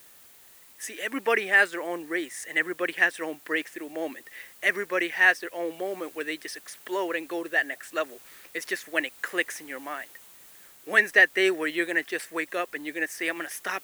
See, everybody has their own race and everybody has their own breakthrough moment. Everybody has their own moment where they just explode and go to that next level. It's just when it clicks in your mind. When's that day where you're gonna just wake up and you're gonna say, I'm gonna stop